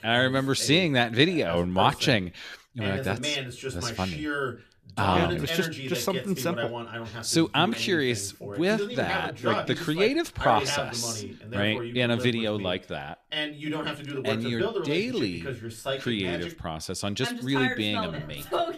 And I remember seeing that video and watching. And I'm like, that's, that's funny. Um, yeah, it was just, just something simple. So I'm curious with that, like the creative process, right, in a video like that, and your daily creative process on just really being a maker,